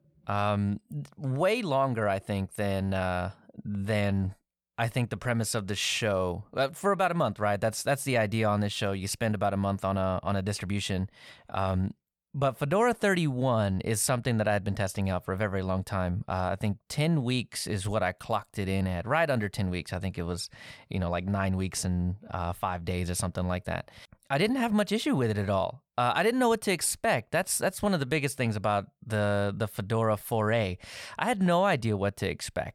um way longer I think than uh than I think the premise of the show for about a month right that's that's the idea on this show you spend about a month on a on a distribution um but Fedora 31 is something that I had been testing out for a very long time. Uh, I think ten weeks is what I clocked it in at, right under ten weeks. I think it was, you know, like nine weeks and uh, five days or something like that. I didn't have much issue with it at all. Uh, I didn't know what to expect. That's that's one of the biggest things about the the Fedora foray. I had no idea what to